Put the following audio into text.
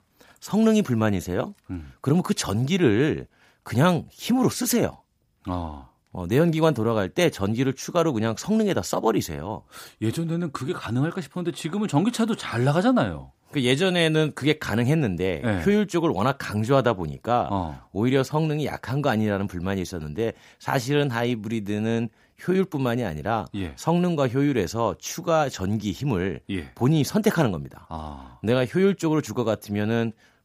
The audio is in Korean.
성능이 불만이세요? 음. 그러면 그 전기를 그냥 힘으로 쓰세요. 어. 어, 내연기관 돌아갈 때 전기를 추가로 그냥 성능에다 써버리세요. 예전에는 그게 가능할까 싶었는데 지금은 전기차도 잘 나가잖아요. 그 예전에는 그게 가능했는데 네. 효율 쪽을 워낙 강조하다 보니까 어. 오히려 성능이 약한 거 아니라는 불만이 있었는데 사실은 하이브리드는 효율뿐만이 아니라 예. 성능과 효율에서 추가 전기 힘을 예. 본인이 선택하는 겁니다. 아. 내가 효율적으로 줄것 같으면은